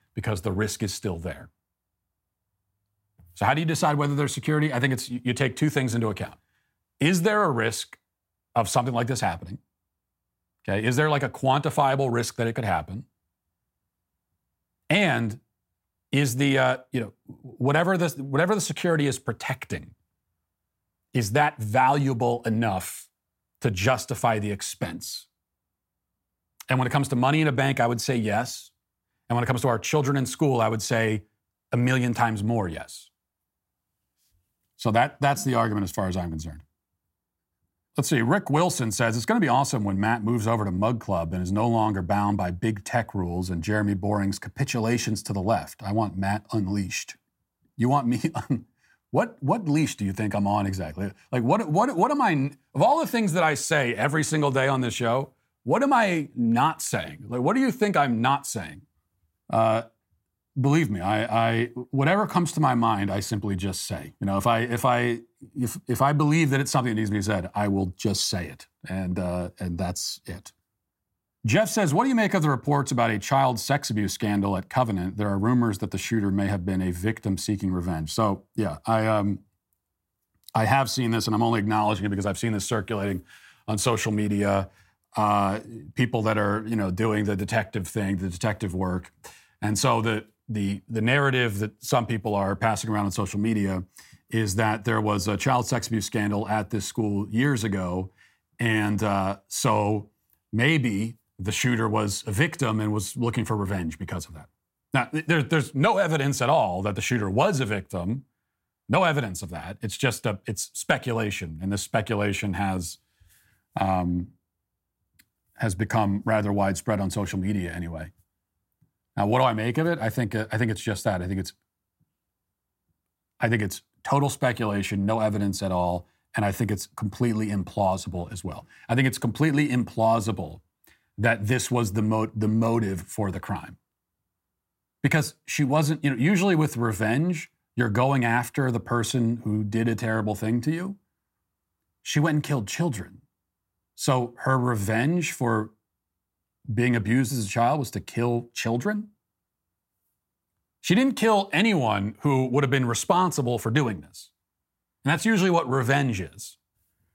because the risk is still there. So, how do you decide whether there's security? I think it's you take two things into account. Is there a risk of something like this happening? Okay. Is there like a quantifiable risk that it could happen? And is the, uh, you know, whatever the, whatever the security is protecting, is that valuable enough to justify the expense? And when it comes to money in a bank, I would say yes. And when it comes to our children in school, I would say a million times more yes. So that, that's the argument as far as I'm concerned. Let's see. Rick Wilson says it's going to be awesome when Matt moves over to mug club and is no longer bound by big tech rules and Jeremy Boring's capitulations to the left. I want Matt unleashed. You want me? On, what, what leash do you think I'm on exactly? Like what, what, what am I, of all the things that I say every single day on this show, what am I not saying? Like, what do you think I'm not saying? Uh, Believe me, I, I whatever comes to my mind, I simply just say. You know, if I if I if, if I believe that it's something that needs to be said, I will just say it, and uh, and that's it. Jeff says, what do you make of the reports about a child sex abuse scandal at Covenant? There are rumors that the shooter may have been a victim seeking revenge. So yeah, I um, I have seen this, and I'm only acknowledging it because I've seen this circulating on social media. Uh, people that are you know doing the detective thing, the detective work, and so the. The, the narrative that some people are passing around on social media is that there was a child sex abuse scandal at this school years ago and uh, so maybe the shooter was a victim and was looking for revenge because of that Now there, there's no evidence at all that the shooter was a victim no evidence of that it's just a, it's speculation and this speculation has um, has become rather widespread on social media anyway. Now what do I make of it? I think uh, I think it's just that. I think it's I think it's total speculation, no evidence at all, and I think it's completely implausible as well. I think it's completely implausible that this was the mo- the motive for the crime. Because she wasn't, you know, usually with revenge, you're going after the person who did a terrible thing to you. She went and killed children. So her revenge for being abused as a child was to kill children. She didn't kill anyone who would have been responsible for doing this. And that's usually what revenge is.